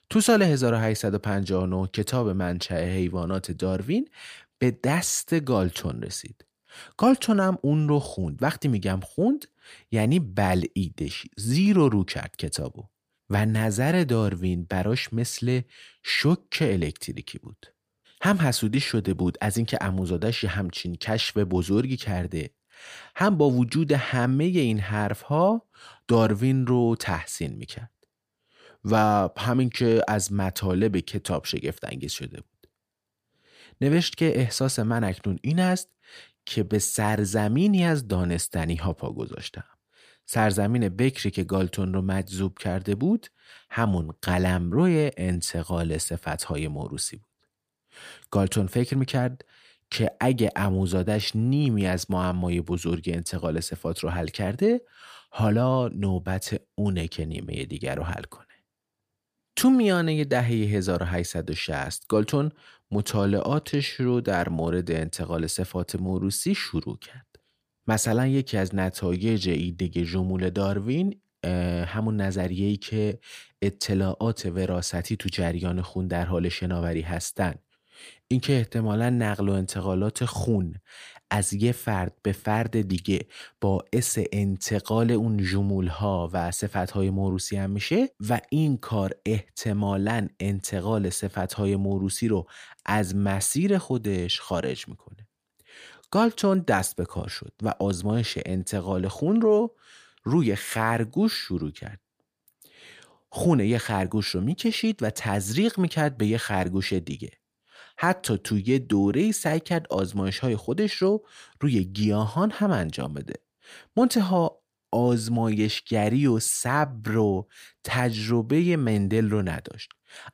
تو سال 1859 کتاب منچه حیوانات داروین به دست گالتون رسید گالتون هم اون رو خوند وقتی میگم خوند یعنی بل ایدش. زیر و رو کرد کتابو و نظر داروین براش مثل شک الکتریکی بود هم حسودی شده بود از اینکه که یه همچین کشف بزرگی کرده هم با وجود همه این حرف ها داروین رو تحسین میکرد و همین که از مطالب کتاب شگفت انگیز شده بود. نوشت که احساس من اکنون این است که به سرزمینی از دانستنی ها پا گذاشتم. سرزمین بکری که گالتون رو مجذوب کرده بود همون قلم روی انتقال صفتهای موروسی بود. گالتون فکر میکرد که اگه اموزادش نیمی از معمای بزرگ انتقال صفات رو حل کرده حالا نوبت اونه که نیمه دیگر رو حل کنه. تو میانه دهه 1860 گالتون مطالعاتش رو در مورد انتقال صفات موروسی شروع کرد. مثلا یکی از نتایج ایدگ جمول داروین همون نظریهی که اطلاعات وراستی تو جریان خون در حال شناوری هستن اینکه احتمالا نقل و انتقالات خون از یه فرد به فرد دیگه باعث انتقال اون جمول ها و صفت های موروسی هم میشه و این کار احتمالا انتقال صفت های موروسی رو از مسیر خودش خارج میکنه گالتون دست به کار شد و آزمایش انتقال خون رو روی خرگوش شروع کرد خون یه خرگوش رو میکشید و تزریق میکرد به یه خرگوش دیگه حتی تو یه دوره سعی کرد آزمایش های خودش رو روی گیاهان هم انجام بده. منتها آزمایشگری و صبر و تجربه مندل رو نداشت.